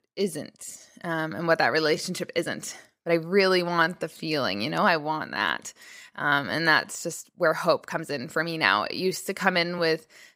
isn't um and what that relationship isn't but i really want the feeling you know i want that um and that's just where hope comes in for me now it used to come in with